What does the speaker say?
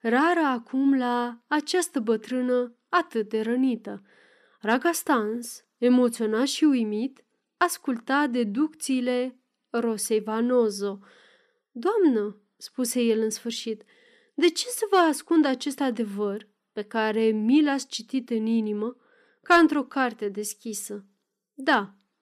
rară acum la această bătrână atât de rănită. Ragastans, emoționat și uimit, asculta deducțiile Rosei Vanozo. Doamnă, spuse el în sfârșit, de ce să vă ascund acest adevăr pe care mi l-ați citit în inimă ca într-o carte deschisă? Da,